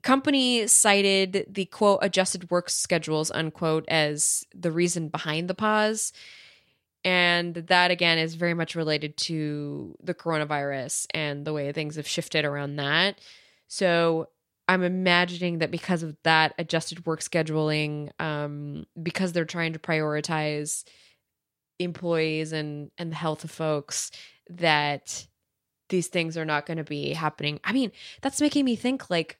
company cited the quote, adjusted work schedules, unquote, as the reason behind the pause. And that, again, is very much related to the coronavirus and the way things have shifted around that. So, i'm imagining that because of that adjusted work scheduling um, because they're trying to prioritize employees and, and the health of folks that these things are not going to be happening i mean that's making me think like